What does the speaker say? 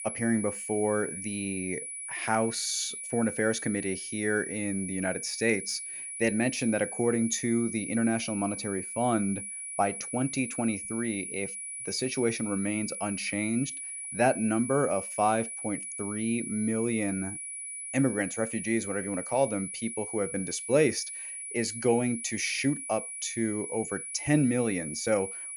appearing before the House Foreign Affairs Committee here in the United States, they had mentioned that according to the International Monetary Fund, by 2023, if the situation remains unchanged, that number of 5.3 million immigrants, refugees, whatever you want to call them, people who have been displaced, is going to shoot up to over 10 million. So